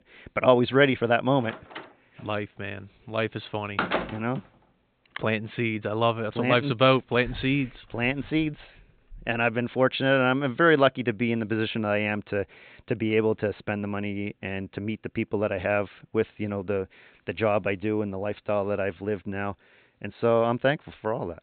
but always ready for that moment. Life, man. Life is funny. You know? Planting seeds. I love it. That's planting, what life's about, planting seeds. Planting seeds. And I've been fortunate and I'm very lucky to be in the position that I am to to be able to spend the money and to meet the people that I have with, you know, the the job I do and the lifestyle that I've lived now. And so I'm thankful for all